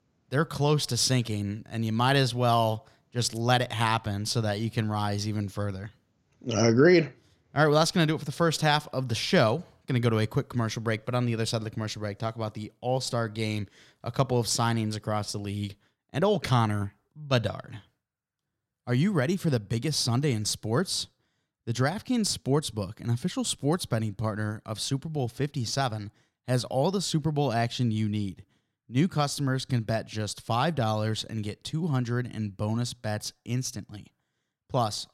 they're close to sinking and you might as well just let it happen so that you can rise even further. I agreed. All right well that's gonna do it for the first half of the show. Gonna to go to a quick commercial break, but on the other side of the commercial break, talk about the all star game, a couple of signings across the league, and old Connor Bedard. Are you ready for the biggest Sunday in sports? The DraftKings Sportsbook, an official sports betting partner of Super Bowl Fifty Seven, has all the Super Bowl action you need. New customers can bet just five dollars and get two hundred in bonus bets instantly. Plus,